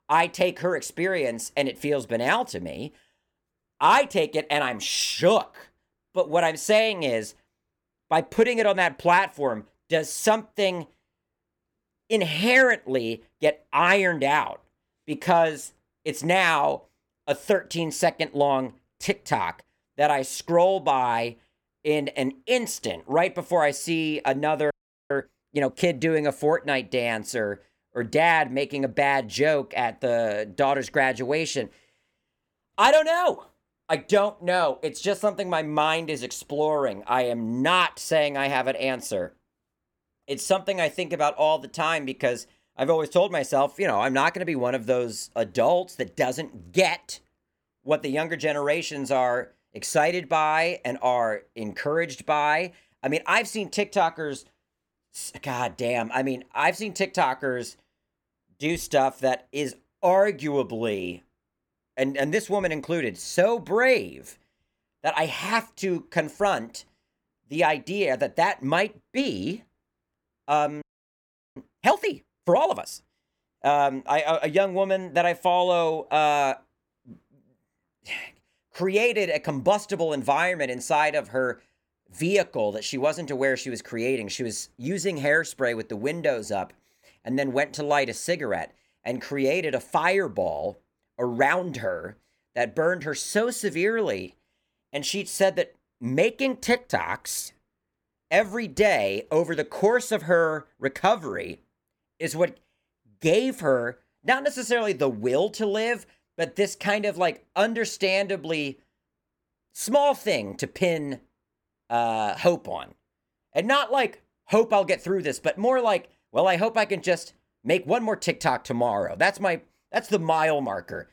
I take her experience and it feels banal to me. I take it and I'm shook. But what I'm saying is by putting it on that platform does something inherently get ironed out because it's now a 13 second long TikTok that I scroll by in an instant right before I see another you know kid doing a Fortnite dance or, or dad making a bad joke at the daughter's graduation I don't know I don't know. It's just something my mind is exploring. I am not saying I have an answer. It's something I think about all the time because I've always told myself, you know, I'm not going to be one of those adults that doesn't get what the younger generations are excited by and are encouraged by. I mean, I've seen TikTokers, God damn. I mean, I've seen TikTokers do stuff that is arguably. And, and this woman included, so brave that I have to confront the idea that that might be um, healthy for all of us. Um, I, a, a young woman that I follow uh, created a combustible environment inside of her vehicle that she wasn't aware she was creating. She was using hairspray with the windows up and then went to light a cigarette and created a fireball. Around her that burned her so severely. And she said that making TikToks every day over the course of her recovery is what gave her not necessarily the will to live, but this kind of like understandably small thing to pin uh, hope on. And not like hope I'll get through this, but more like, well, I hope I can just make one more TikTok tomorrow. That's my. That's the mile marker.